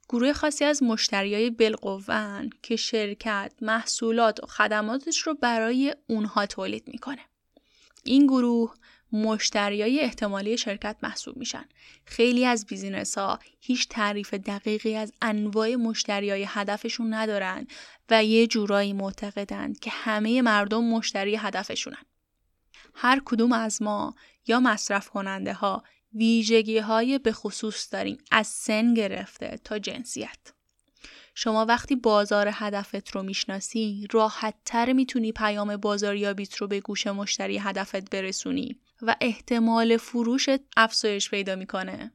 گروه خاصی از مشتریای بلقوهن که شرکت محصولات و خدماتش رو برای اونها تولید میکنه این گروه مشتریای احتمالی شرکت محسوب میشن خیلی از بیزینس ها هیچ تعریف دقیقی از انواع مشتریای هدفشون ندارن و یه جورایی معتقدند که همه مردم مشتری هدفشونن هر کدوم از ما یا مصرف کننده ها ویژگی های به خصوص داریم از سن گرفته تا جنسیت شما وقتی بازار هدفت رو میشناسی راحت تر میتونی پیام بازاریابیت رو به گوش مشتری هدفت برسونی و احتمال فروش افزایش پیدا میکنه.